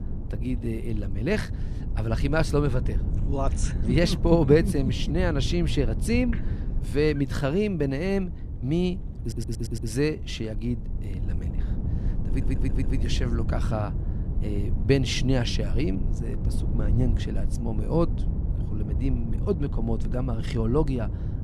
תגיד uh, uh, למלך. אבל אחימאס לא מוותר. וואטס. ויש פה בעצם שני אנשים שרצים, ומתחרים ביניהם מי... הוא זה שיגיד אה, למלך. דוד יושב לו ככה אה, בין שני השערים, זה פסוק מעניין כשלעצמו מאוד, אנחנו למדים מאוד מקומות וגם הארכיאולוגיה